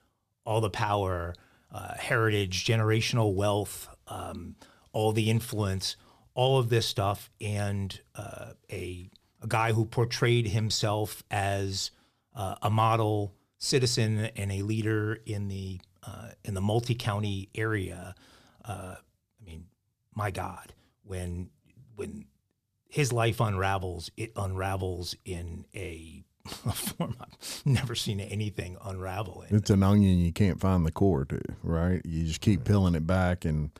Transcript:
all the power, uh, heritage, generational wealth, um, all the influence, all of this stuff, and uh, a, a guy who portrayed himself as uh, a model citizen and a leader in the uh, in the multi county area. Uh, I mean, my God, when when his life unravels, it unravels in a i've never seen anything unraveling it's an onion you can't find the core to right you just keep right. peeling it back and